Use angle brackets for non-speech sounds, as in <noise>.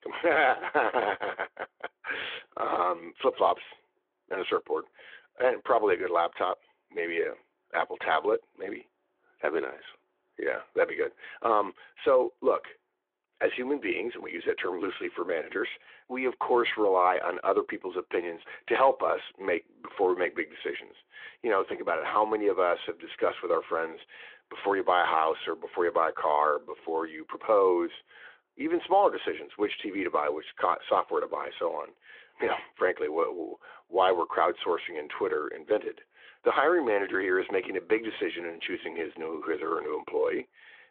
Come on. <laughs> um, Flip flops and a surfboard and probably a good laptop. Maybe a Apple tablet, maybe that'd be nice, yeah, that'd be good, um, so look as human beings, and we use that term loosely for managers, we of course rely on other people's opinions to help us make before we make big decisions. you know, think about it, how many of us have discussed with our friends before you buy a house or before you buy a car, or before you propose. Even smaller decisions, which TV to buy, which software to buy, so on. You know, frankly, what, why were crowdsourcing and Twitter invented? The hiring manager here is making a big decision in choosing his new, his or her new employee.